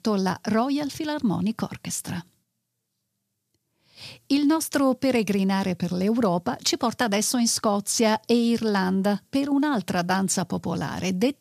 la Royal Philharmonic Orchestra. Il nostro peregrinare per l'Europa ci porta adesso in Scozia e Irlanda per un'altra danza popolare